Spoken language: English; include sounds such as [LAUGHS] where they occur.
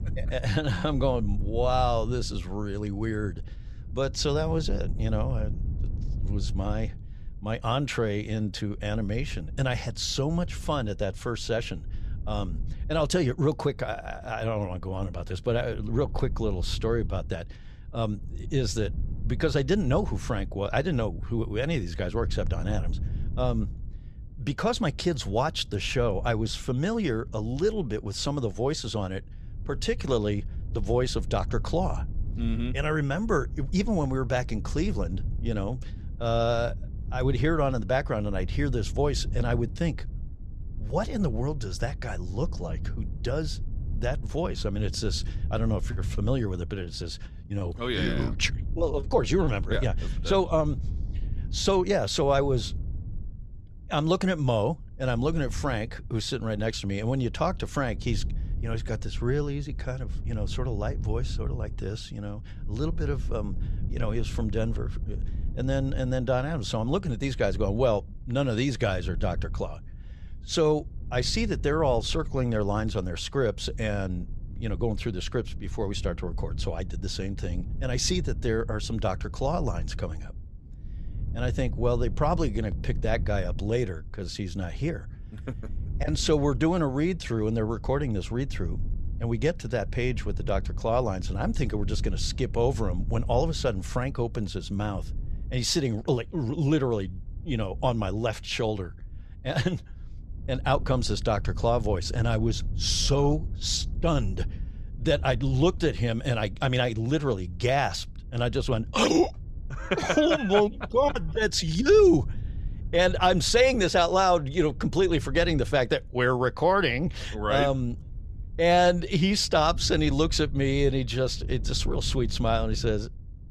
[LAUGHS] and I'm going, wow, this is really weird. But so that was it, you know, it was my, my entree into animation. And I had so much fun at that first session. Um, and I'll tell you real quick, I, I don't want to go on about this, but a real quick little story about that. Um, is that because I didn't know who Frank was, I didn't know who any of these guys were except Don Adams. Um, because my kids watched the show, I was familiar a little bit with some of the voices on it, particularly the voice of Dr. Claw. Mm-hmm. And I remember even when we were back in Cleveland, you know, uh, I would hear it on in the background and I'd hear this voice, and I would think, What in the world does that guy look like who does that voice? I mean, it's this, I don't know if you're familiar with it, but it's this, you know, oh yeah. yeah, yeah. Well, of course you remember it. Yeah. yeah. So um, so yeah, so I was. I'm looking at Mo, and I'm looking at Frank, who's sitting right next to me. And when you talk to Frank, he's, you know, he's got this real easy kind of, you know, sort of light voice, sort of like this, you know, a little bit of, um, you know, he's from Denver, and then and then Don Adams. So I'm looking at these guys going, well, none of these guys are Doctor Claw. So I see that they're all circling their lines on their scripts, and you know, going through the scripts before we start to record. So I did the same thing, and I see that there are some Doctor Claw lines coming up. And I think, well, they're probably going to pick that guy up later because he's not here, [LAUGHS] and so we're doing a read through, and they're recording this read through, and we get to that page with the Dr Claw lines, and I'm thinking we're just going to skip over them when all of a sudden Frank opens his mouth and he's sitting really, literally you know on my left shoulder and and out comes this dr Claw voice, and I was so stunned that I looked at him and I, I mean I literally gasped, and I just went [CLEARS THROAT] [LAUGHS] oh my God, that's you. And I'm saying this out loud, you know, completely forgetting the fact that we're recording. Right. Um, and he stops and he looks at me and he just it's this real sweet smile, and he says,